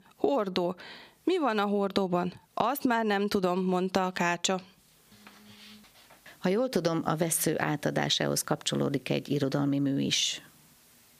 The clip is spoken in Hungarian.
Hordó. Mi van a hordóban? Azt már nem tudom, mondta a kácsa. Ha jól tudom, a vesző átadásához kapcsolódik egy irodalmi mű is.